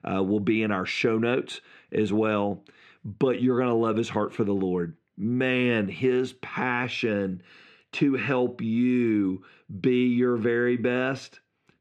uh, will be in our show notes as well. But you're going to love his heart for the Lord. Man, his passion to help you be your very best.